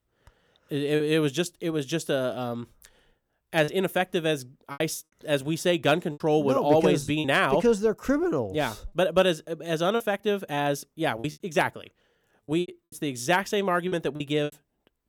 It, it, it was just it was just a. Um, as ineffective as I, as we say gun control would no, because, always be now because they're criminals. Yeah. But but as as ineffective as yeah, we exactly. We it's the exact same argument that we give